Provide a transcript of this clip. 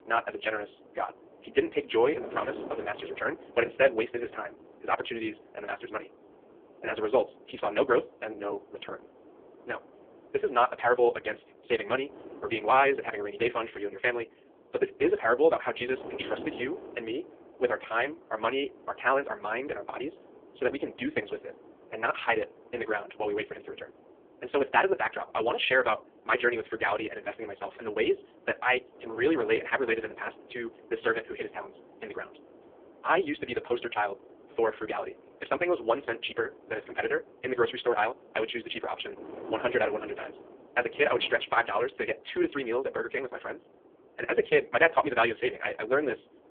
not as a generous God. He didn't take joy in the promise of the master's return, but instead wasted his time, his opportunities, and the master's money. And as a result, he saw no growth and no return. Now, this is not a parable against saving money. Or being wise and having a rainy day fund for you and your family. But this is a parable about how Jesus entrusted you and me with our time, our money, our talents, our mind, and our bodies, so that we can do things with it and not hide it in the ground while we wait for him to return. And so, with that as the backdrop, I want to share about my journey with frugality and investing in myself and the ways that I. Can really relate and have related in the past to this servant who hid his talents in the ground. I used to be the poster child for frugality. If something was one cent cheaper than its competitor in the grocery store aisle, I would choose the cheaper option 100 out of 100 times. As a kid, I would stretch $5 to get two to three meals at Burger King with my friends. And as a kid, my dad taught me the value of saving. I, I learned this.